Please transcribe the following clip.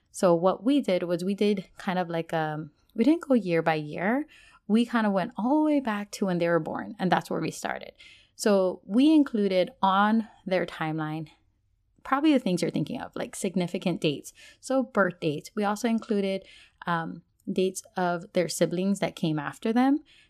So what we did was we did kind of like um we didn't go year by year. We kind of went all the way back to when they were born and that's where we started. So we included on their timeline probably the things you're thinking of, like significant dates. So birth dates. We also included um, dates of their siblings that came after them,